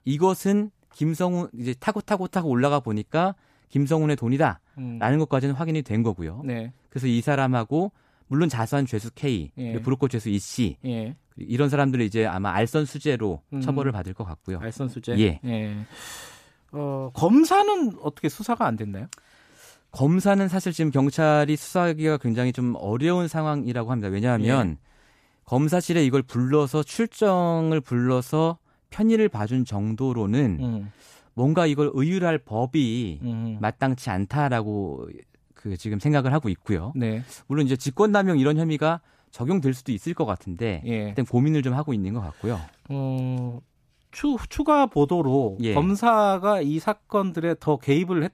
이것은 김성훈, 이제 타고 타고 타고 올라가 보니까 김성훈의 돈이다. 라는 음. 것까지는 확인이 된 거고요. 네. 그래서 이 사람하고, 물론 자수한 죄수 K. 네. 예. 브로코 죄수 EC. 예. 이런 사람들은 이제 아마 알선수재로 음. 처벌을 받을 것 같고요. 알선수재? 예. 예. 어, 검사는 어떻게 수사가 안 됐나요? 검사는 사실 지금 경찰이 수사하기가 굉장히 좀 어려운 상황이라고 합니다. 왜냐하면 예. 검사실에 이걸 불러서 출정을 불러서 편의를 봐준 정도로는 예. 뭔가 이걸 의율할 법이 예. 마땅치 않다라고 그 지금 생각을 하고 있고요. 네. 물론 이제 직권남용 이런 혐의가 적용될 수도 있을 것 같은데, 일단 예. 고민을 좀 하고 있는 것 같고요. 어, 추, 추가 보도로 예. 검사가 이 사건들에 더 개입을